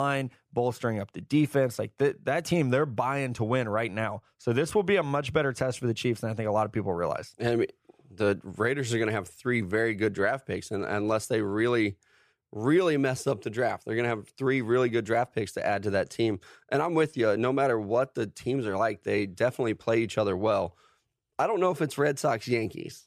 bolstering up the defense, like th- that team, they're buying to win right now. So this will be a much better test for the Chiefs than I think a lot of people realize. And I mean, the Raiders are going to have three very good draft picks, and unless they really. Really mess up the draft. They're going to have three really good draft picks to add to that team. And I'm with you. No matter what the teams are like, they definitely play each other well. I don't know if it's Red Sox, Yankees,